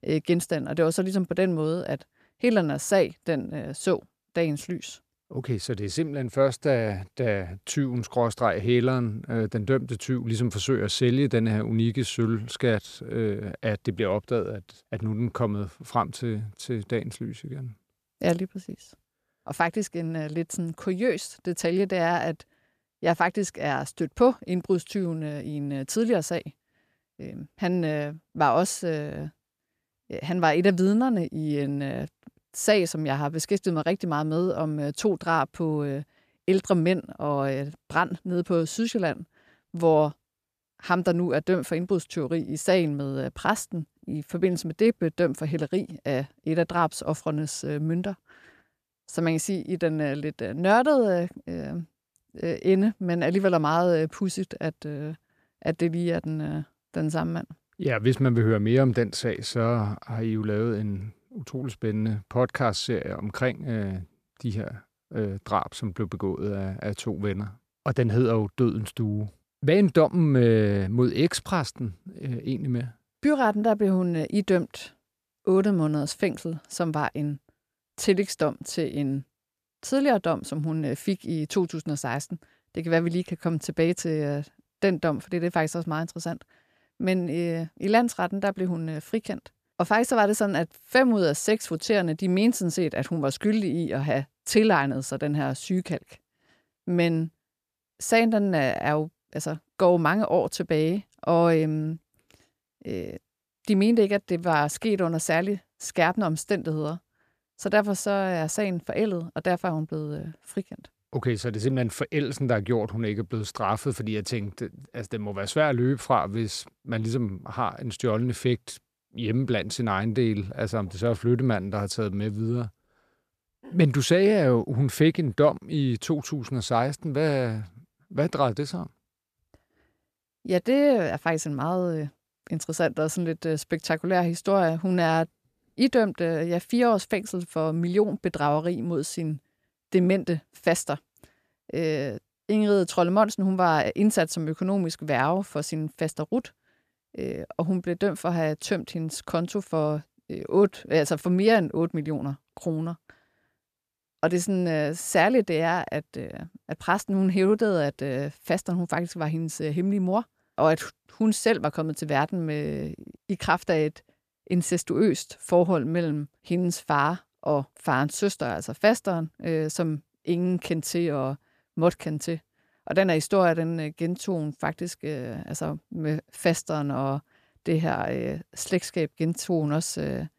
genstand, og det var så ligesom på den måde, at hældernes sag, den øh, så dagens lys. Okay, så det er simpelthen først, da, da tyven skråstreger hælderen, øh, den dømte tyv, ligesom forsøger at sælge den her unikke sølvskat, øh, at det bliver opdaget, at at nu den er kommet frem til, til dagens lys igen. Ja, lige præcis. Og faktisk en øh, lidt sådan kurios detalje, det er, at jeg faktisk er stødt på indbrudstyven øh, i en øh, tidligere sag. Øh, han øh, var også... Øh, han var et af vidnerne i en øh, sag, som jeg har beskæftiget mig rigtig meget med, om øh, to drab på øh, ældre mænd og øh, brand nede på Sydsjælland, hvor ham, der nu er dømt for indbrudsteori i sagen med øh, præsten, i forbindelse med det blev dømt for helleri af et af drabsoffrenes øh, myndter. Så man kan sige, i den øh, lidt øh, nørdede øh, ende, men alligevel er meget øh, pudsigt, at, øh, at det lige er den, øh, den samme mand. Ja, hvis man vil høre mere om den sag, så har I jo lavet en utrolig spændende podcastserie omkring øh, de her øh, drab, som blev begået af, af to venner. Og den hedder jo Dødens Due. Hvad er en dommen øh, mod ekspræsten øh, egentlig med? Byretten, der blev hun øh, idømt 8 måneders fængsel, som var en tillægsdom til en tidligere dom, som hun øh, fik i 2016. Det kan være, at vi lige kan komme tilbage til øh, den dom, for det er faktisk også meget interessant. Men øh, i landsretten, der blev hun øh, frikendt. Og faktisk så var det sådan, at fem ud af seks voterende, de mente sådan set, at hun var skyldig i at have tilegnet sig den her sygekalk. Men sagen den er, er jo, altså, går jo mange år tilbage, og øh, øh, de mente ikke, at det var sket under særlig skærpende omstændigheder. Så derfor så er sagen forældet, og derfor er hun blevet øh, frikendt. Okay, så det er simpelthen forældsen, der har gjort, at hun ikke er blevet straffet, fordi jeg tænkte, at det må være svært at løbe fra, hvis man ligesom har en stjålende effekt hjemme blandt sin egen del. Altså om det så er flyttemanden, der har taget dem med videre. Men du sagde jo, at hun fik en dom i 2016. Hvad, hvad drejede det sig om? Ja, det er faktisk en meget interessant og sådan lidt spektakulær historie. Hun er idømt ja, fire års fængsel for millionbedrageri mod sin demente faster. Øh, Ingrid Trollemonsen, hun var indsat som økonomisk værge for sin faster Rut, øh, og hun blev dømt for at have tømt hendes konto for øh, ot, altså for mere end 8 millioner kroner. Og det er sådan øh, særligt det er at øh, at præsten hun hævdede at øh, fasteren hun faktisk var hendes hemmelige øh, mor og at hun selv var kommet til verden med i kraft af et incestuøst forhold mellem hendes far og farens søster, altså fasteren, øh, som ingen kendte til og måtte til. Og den her historie, den gentog faktisk, øh, altså med fasteren og det her øh, slægtskab, gentog også